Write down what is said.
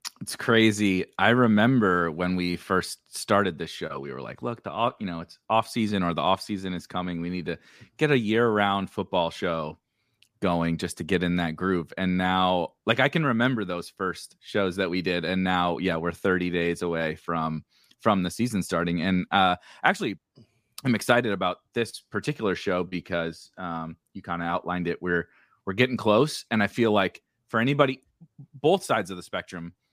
It's crazy. I remember when we first started this show, we were like, look, the you know, it's off season or the off season is coming. We need to get a year-round football show going just to get in that groove. And now, like I can remember those first shows that we did. And now, yeah, we're 30 days away from from the season starting, and uh, actually, I'm excited about this particular show because um, you kind of outlined it. We're we're getting close, and I feel like for anybody, both sides of the spectrum,